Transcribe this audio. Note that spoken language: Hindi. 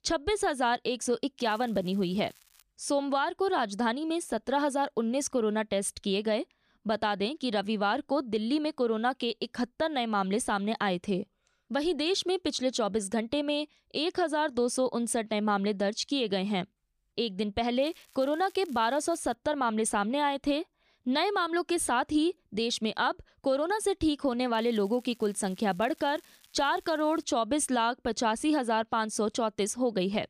छब्बीस हजार एक सौ इक्यावन बनी हुई है सोमवार को राजधानी में सत्रह हजार उन्नीस कोरोना टेस्ट किए गए बता दें कि रविवार को दिल्ली में कोरोना के इकहत्तर नए मामले सामने आए थे वहीं देश में पिछले 24 घंटे में एक नए मामले दर्ज किए गए हैं एक दिन पहले कोरोना के 1270 मामले सामने आए थे नए मामलों के साथ ही देश में अब कोरोना से ठीक होने वाले लोगों की कुल संख्या बढ़कर 4 करोड़ 24 लाख पचासी हजार पांच हो गई है